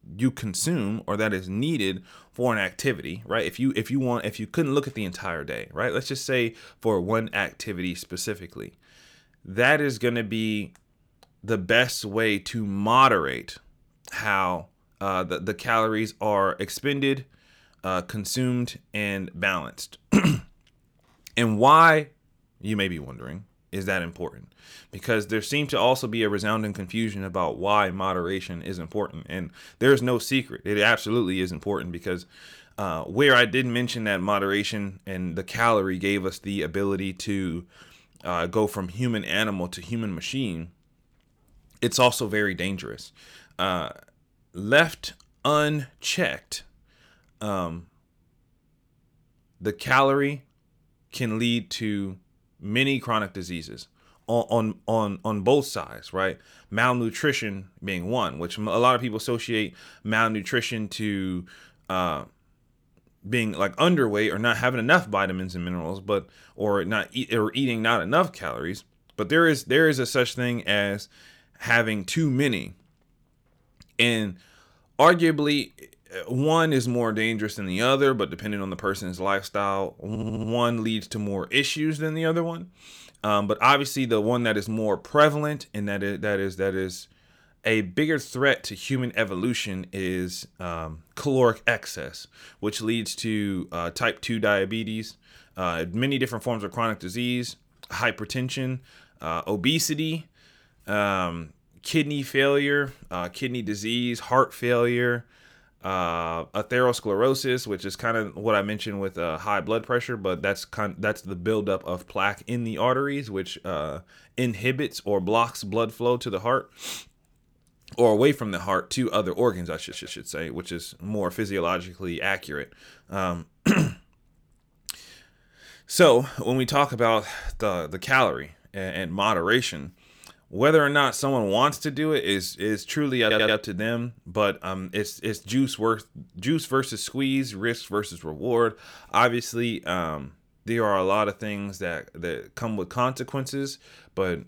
you consume or that is needed for an activity right if you if you want if you couldn't look at the entire day right let's just say for one activity specifically that is going to be the best way to moderate how uh, the, the calories are expended uh, consumed and balanced and why you may be wondering is that important? Because there seems to also be a resounding confusion about why moderation is important. And there's no secret. It absolutely is important because uh, where I did mention that moderation and the calorie gave us the ability to uh, go from human animal to human machine, it's also very dangerous. Uh, left unchecked, um, the calorie can lead to. Many chronic diseases on on on on both sides, right? Malnutrition being one, which a lot of people associate malnutrition to uh, being like underweight or not having enough vitamins and minerals, but or not eat, or eating not enough calories. But there is there is a such thing as having too many, and arguably. One is more dangerous than the other, but depending on the person's lifestyle, one leads to more issues than the other one. Um, but obviously, the one that is more prevalent and that is that is, that is a bigger threat to human evolution is um, caloric excess, which leads to uh, type two diabetes, uh, many different forms of chronic disease, hypertension, uh, obesity, um, kidney failure, uh, kidney disease, heart failure uh atherosclerosis which is kind of what i mentioned with a uh, high blood pressure but that's kind of, that's the buildup of plaque in the arteries which uh, inhibits or blocks blood flow to the heart or away from the heart to other organs i should say which is more physiologically accurate um so when we talk about the the calorie and, and moderation whether or not someone wants to do it is is truly up to them but um it's it's juice worth juice versus squeeze risk versus reward obviously um there are a lot of things that that come with consequences but